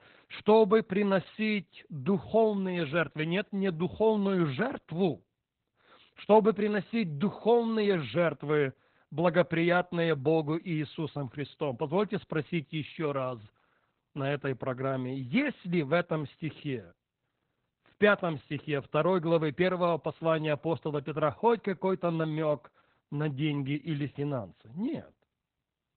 чтобы приносить духовные жертвы. Нет, не духовную жертву. Чтобы приносить духовные жертвы, благоприятные Богу и Иисусом Христом. Позвольте спросить еще раз – на этой программе, есть ли в этом стихе, в пятом стихе второй главы первого послания апостола Петра хоть какой-то намек на деньги или финансы? Нет.